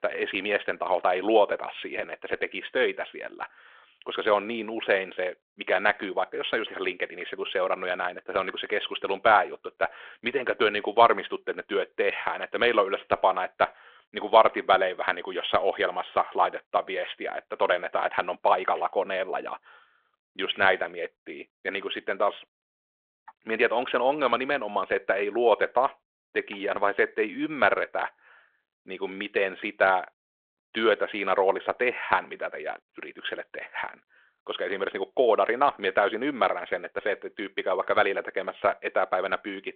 esimiesten taholta ei luoteta siihen, että se tekisi töitä siellä. Koska se on niin usein se, mikä näkyy vaikka jossain linketinissä, kun seurannut ja näin, että se on niinku se keskustelun pääjuttu, että mitenkä työ niinku varmistutte, että ne työt tehdään. Että meillä on yleensä tapana, että niinku vartin välein vähän niinku jossain ohjelmassa laitettaa viestiä, että todennetaan, että hän on paikalla koneella ja just näitä miettii. Ja niinku sitten taas mietin, että onko sen ongelma nimenomaan se, että ei luoteta tekijän vai se, että ei ymmärretä, niinku miten sitä työtä siinä roolissa tehdään, mitä teidän yritykselle tehdään. Koska esimerkiksi niin koodarina, minä täysin ymmärrän sen, että se, että tyyppi käy vaikka välillä tekemässä etäpäivänä